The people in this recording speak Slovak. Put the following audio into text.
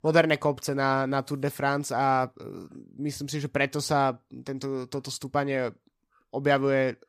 moderné kopce na, na Tour de France a uh, myslím si, že preto sa tento, toto stúpanie objavuje